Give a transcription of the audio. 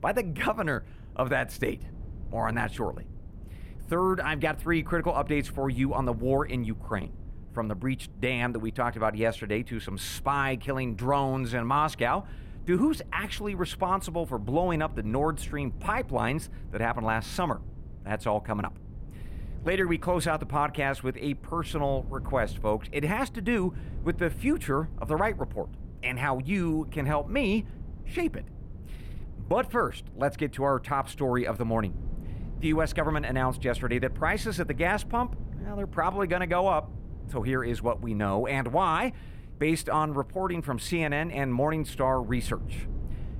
by the governor of that state. More on that shortly. Third, I've got three critical updates for you on the war in Ukraine. From the breached dam that we talked about yesterday to some spy killing drones in Moscow to who's actually responsible for blowing up the Nord Stream pipelines that happened last summer. That's all coming up. Later, we close out the podcast with a personal request, folks. It has to do with the future of the Wright Report and how you can help me shape it. But first, let's get to our top story of the morning. The U.S. government announced yesterday that prices at the gas pump, well, they're probably going to go up. So, here is what we know and why based on reporting from CNN and Morningstar Research.